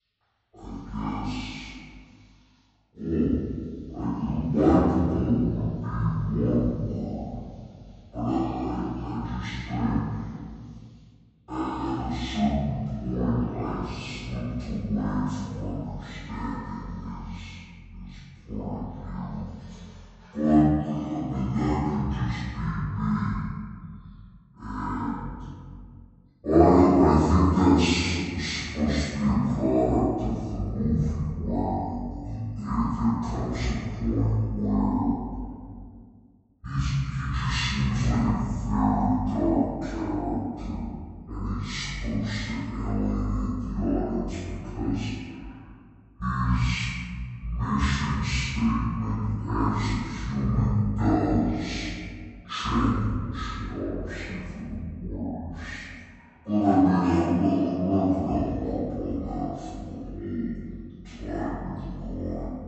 i guess well. I, likeable would be one word, but I I just think at, at a certain point I slipped away from understanding his his point of view. But I mean that could just be me. And well, I, I, I think that's supposed to be a product of the movie where y- there comes a point where he's, he just seems like a very dark character, and he's supposed to alienate the audience because his mission statement as a human does change, and obviously for the worse. But I mean, I'm I'm not going to harp on that for the whole time, even though I